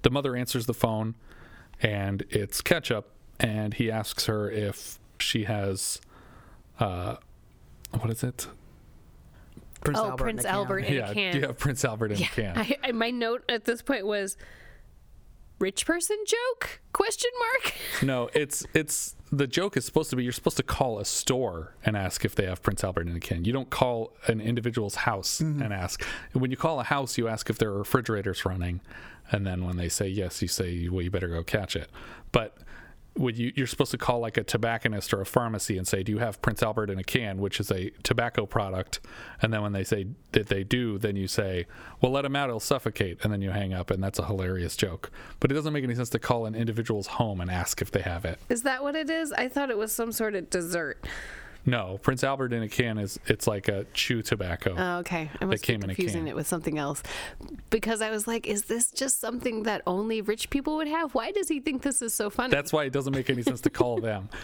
the mother answers the phone and it's ketchup and he asks her if she has uh what is it Prince oh Albert Prince a can. Albert in yeah. a can. Do you have Prince Albert in yeah. a can? I, I, my note at this point was rich person joke? Question mark. no, it's it's the joke is supposed to be you're supposed to call a store and ask if they have Prince Albert in a can. You don't call an individual's house mm-hmm. and ask. When you call a house, you ask if there are refrigerators running, and then when they say yes, you say, Well, you better go catch it. But would you you're supposed to call like a tobacconist or a pharmacy and say, Do you have Prince Albert in a can, which is a tobacco product? and then when they say that they do then you say well let him out he'll suffocate and then you hang up and that's a hilarious joke but it doesn't make any sense to call an individual's home and ask if they have it is that what it is i thought it was some sort of dessert no prince albert in a can is it's like a chew tobacco oh okay i was confusing it with something else because i was like is this just something that only rich people would have why does he think this is so funny that's why it doesn't make any sense to call them